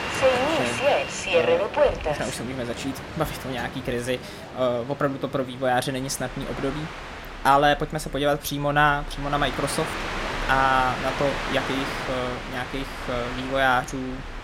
takže uh, možná už se můžeme začít bavit o nějaký krizi. Uh, opravdu to pro vývojáře není snadný období, ale pojďme se podívat přímo na, přímo na Microsoft, a na to, jakých nějakých vývojářů,